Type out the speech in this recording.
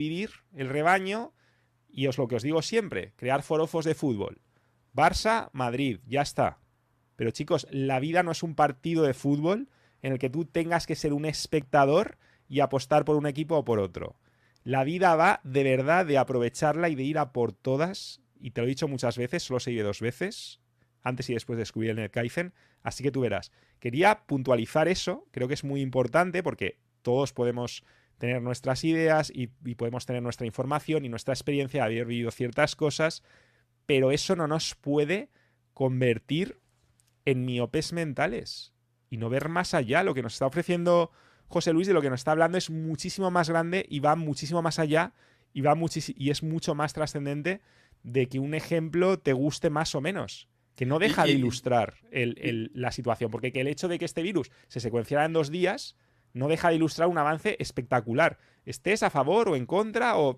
el rebaño y os lo que os digo siempre crear forofos de fútbol. Barça, Madrid, ya está. Pero chicos, la vida no es un partido de fútbol en el que tú tengas que ser un espectador y apostar por un equipo o por otro. La vida va de verdad de aprovecharla y de ir a por todas y te lo he dicho muchas veces, solo se vive dos veces, antes y después de descubrir el Kaizen, así que tú verás. Quería puntualizar eso, creo que es muy importante porque todos podemos Tener nuestras ideas y, y podemos tener nuestra información y nuestra experiencia de haber vivido ciertas cosas, pero eso no nos puede convertir en miopes mentales y no ver más allá. Lo que nos está ofreciendo José Luis, de lo que nos está hablando, es muchísimo más grande y va muchísimo más allá y, va muchis- y es mucho más trascendente de que un ejemplo te guste más o menos, que no deja de ilustrar el, el, el, el, la situación, porque que el hecho de que este virus se secuenciara en dos días. No deja de ilustrar un avance espectacular. Estés a favor o en contra, o,